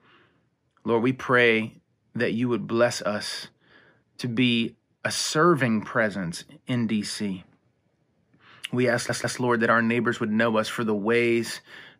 Lord, we pray that you would bless us to be a serving presence in DC. We ask, Lord, that our neighbors would know us for the ways